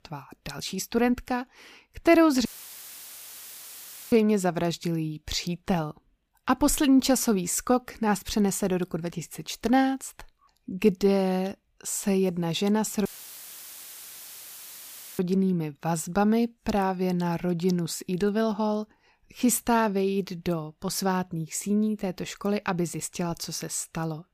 další studentka, kterou zřejmě zavraždil její přítel. A poslední časový skok nás přenese do roku 2014, kde se jedna žena s rodinnými vazbami, právě na rodinu z Edelville Hall, chystá vejít do posvátných síní této školy, aby zjistila, co se stalo